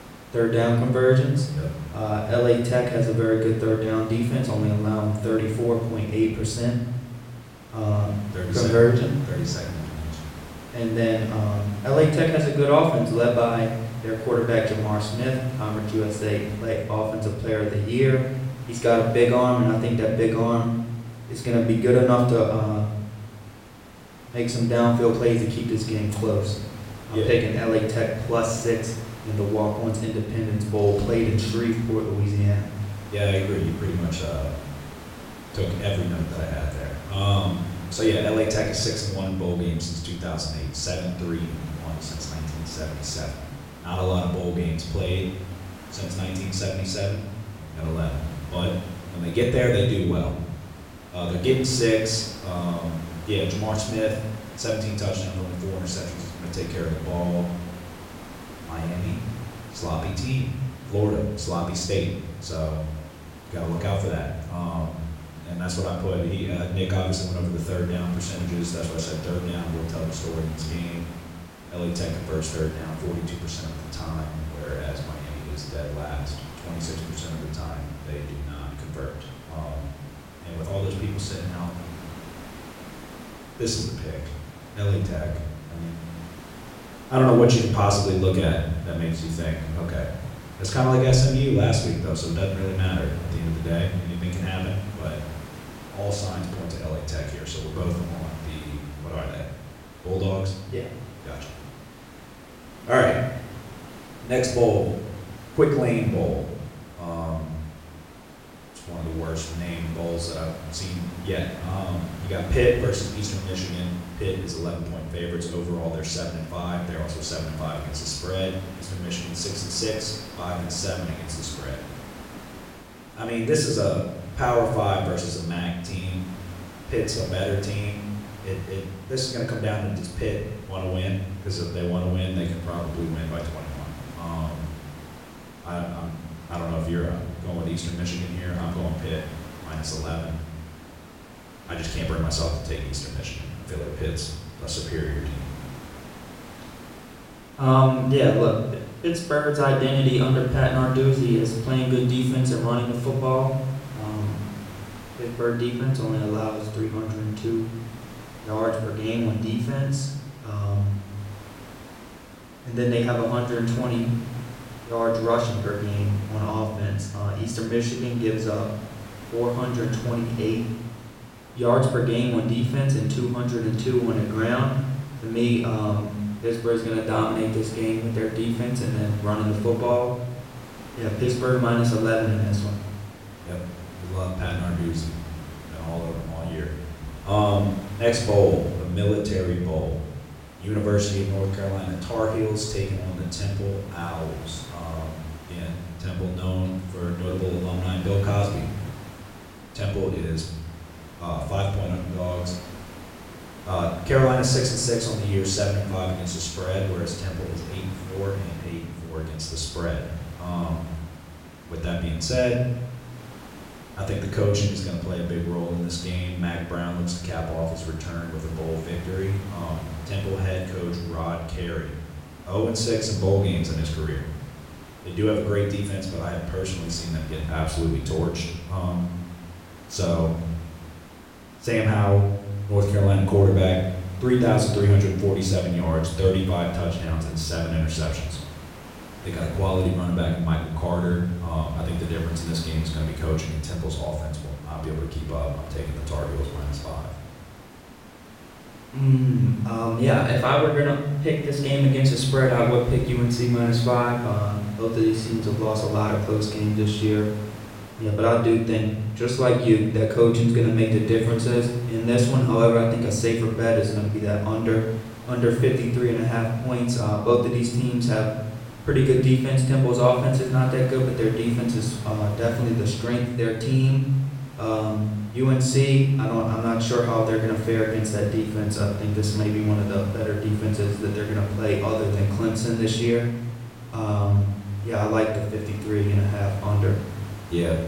third down conversions. Yep. Uh, L A Tech has a very good third down defense, only allowing 34.8%, uh, thirty four point eight percent conversion. Second, thirty second in the nation. And then um, L A Tech has a good offense, led by their quarterback Jamar Smith, Conference USA play offensive player of the year. He's got a big arm, and I think that big arm is going to be good enough to. Uh, make some downfield plays to keep this game close i'm yeah. picking la tech plus six in the walk-ons independence bowl played in shreveport louisiana yeah i agree you pretty much uh, took every note that i had there um, so yeah la tech is six and one in bowl games since 2008 seven three and one since 1977 not a lot of bowl games played since 1977 you only got 11 but when they get there they do well uh, they're getting six um, yeah, Jamar Smith, seventeen touchdowns, only four interceptions. He's going to take care of the ball. Miami, sloppy team. Florida, sloppy state. So you got to look out for that. Um, and that's what I put. He uh, Nick obviously went over the third down percentages. That's why I said third down will tell the story in this game. La Tech converts third down forty two percent of the time, whereas Miami is dead last, twenty six percent of the time they do not convert. Um, and with all those people sitting out, I mean this is the pick la tech i mean i don't know what you can possibly look at that makes you think okay it's kind of like smu last week though so it doesn't really matter at the end of the day anything can happen but all signs point to la tech here so we're both on the what are they bulldogs yeah gotcha all right next bowl quick lane bowl um it's one of the worst named bowls that i've Seen yet? Um, you got Pitt versus Eastern Michigan. Pitt is eleven point favorites overall. They're seven and five. They're also seven and five against the spread. Eastern Michigan six and six, five and seven against the spread. I mean, this is a Power Five versus a MAC team. Pitt's a better team. It it this is going to come down to just Pitt want to win because if they want to win, they can probably win by twenty one. Um, I I'm I don't know if you're going with Eastern Michigan here. I'm going Pitt minus eleven. I just can't bring myself to take Eastern Michigan. I feel like Pitt's a superior team. Um, yeah. Look, P- Pittsburgh's identity under Pat Narduzzi is playing good defense and running the football. Um, Pittsburgh defense only allows three hundred two yards per game on defense, um, and then they have one hundred twenty yards rushing per game on offense. Uh, Eastern Michigan gives up four hundred twenty eight. Yards per game on defense and 202 on the ground. To me, um, Pittsburgh is going to dominate this game with their defense and then running the football. Yeah, Pittsburgh minus 11 in this one. Yep. We love Pat Narduzzi. We've been all over him all year. Um, next bowl, the Military Bowl. The University of North Carolina Tar Heels taking on the Temple Owls. Um, again, Temple known for notable alumni Bill Cosby. Temple is. Uh, five point underdogs. Uh, Carolina six and six on the year, seven and five against the spread, whereas Temple is eight and four and eight and four against the spread. Um, with that being said, I think the coaching is going to play a big role in this game. Mac Brown looks to cap off his return with a bowl victory. Um, Temple head coach Rod Carey, zero and six in bowl games in his career. They do have a great defense, but I have personally seen them get absolutely torched. Um, so. Sam Howell, North Carolina quarterback, 3,347 yards, 35 touchdowns, and seven interceptions. They got a quality running back in Michael Carter. Um, I think the difference in this game is going to be coaching, and Temple's offense will not be able to keep up. I'm taking the Tar Heels minus five. Mm, um. Yeah, if I were going to pick this game against a spread, I would pick UNC minus five. Uh, both of these teams have lost a lot of close games this year. Yeah, but I do think just like you, that coaching is going to make the differences in this one. However, I think a safer bet is going to be that under, under fifty three and a half points. Uh, both of these teams have pretty good defense. Temple's offense is not that good, but their defense is uh, definitely the strength of their team. Um, UNC, I don't, I'm not sure how they're going to fare against that defense. I think this may be one of the better defenses that they're going to play other than Clemson this year. Um, yeah, I like the fifty three and a half under yeah